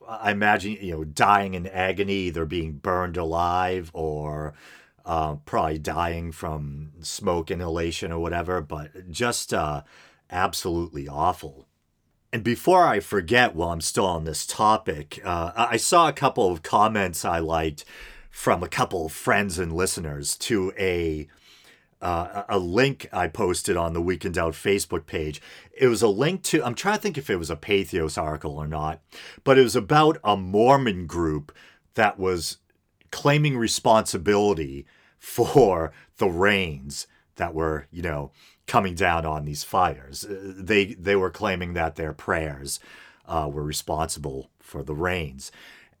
I imagine, you know, dying in agony, either being burned alive or uh, probably dying from smoke inhalation or whatever, but just uh, absolutely awful. And before I forget, while I'm still on this topic, uh, I saw a couple of comments I liked from a couple of friends and listeners to a uh, a link I posted on the Weekend Out Facebook page. It was a link to. I'm trying to think if it was a Pathos article or not, but it was about a Mormon group that was claiming responsibility for the rains that were, you know, coming down on these fires. They they were claiming that their prayers uh, were responsible for the rains,